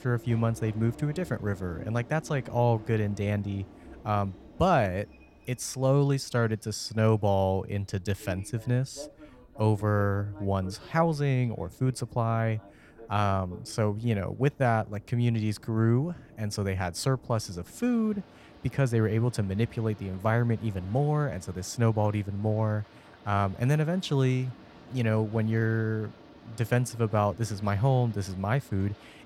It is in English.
a few months they'd move to a different river and like that's like all good and dandy um, but it slowly started to snowball into defensiveness over one's housing or food supply um, so you know with that like communities grew and so they had surpluses of food because they were able to manipulate the environment even more and so this snowballed even more um, and then eventually you know when you're Defensive about this is my home, this is my food,